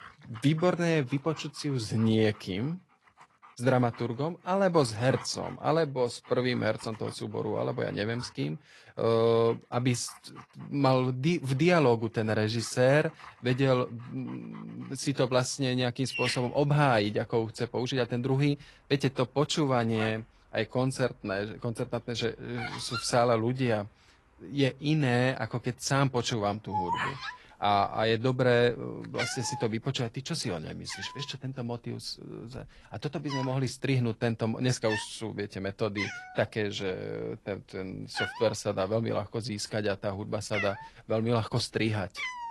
Výborné je vypočuť si ju s niekým s dramaturgom, alebo s hercom, alebo s prvým hercom toho súboru, alebo ja neviem s kým, aby mal v dialógu ten režisér, vedel si to vlastne nejakým spôsobom obhájiť, ako ho chce použiť. A ten druhý, viete, to počúvanie aj koncertné, koncertné, že sú v sále ľudia, je iné, ako keď sám počúvam tú hudbu. A, a je dobré vlastne si to vypočúvať. Ty čo si o nej myslíš? Vieš čo, tento motiv za... a toto by sme mohli strihnúť, tento... dneska už sú, viete, metódy také, že ten, ten software sa dá veľmi ľahko získať a tá hudba sa dá veľmi ľahko strihať.